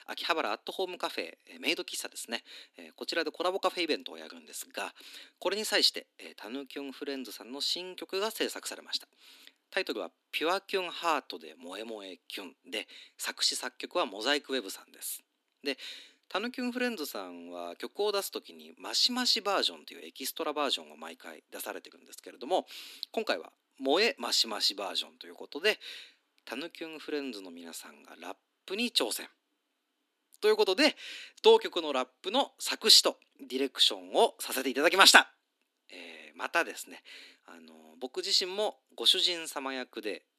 秋葉原アットホームカフェ、えー、メイド喫茶ですね、えー、こちらでコラボカフェイベントをやるんですがこれに際して、えー、タヌキュンフレンズさんの新曲が制作されましたタイトルは「ピュアキュンハートで萌え萌えキュン」で作詞作曲はモザイクウェブさんですでタヌキュンフレンズさんは曲を出すときに「マシマシバージョン」というエキストラバージョンを毎回出されてるんですけれども今回は「萌えマシマシバージョン」ということで「タヌキュンフレンズ」の皆さんがラップに挑戦ということで当局のラップの作詞とディレクションをさせていただきましたえまたですねあの僕自身もご主人様役で